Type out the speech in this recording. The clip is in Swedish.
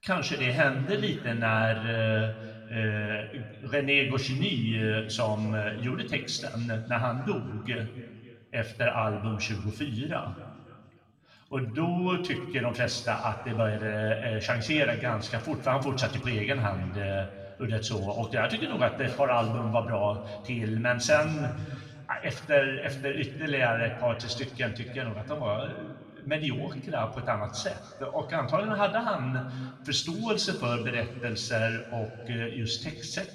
kanske det hände lite när eh, eh, René Goscinny som eh, gjorde texten, när han dog efter album 24. Och då tycker de flesta att det började eh, chansera ganska fort, för han fortsatte på egen hand. Eh, och, det så, och jag tycker nog att ett par album var bra till, men sen efter, efter ytterligare ett par, tre stycken tycker jag nog att de var mediokra på ett annat sätt. Och antagligen hade han förståelse för berättelser och just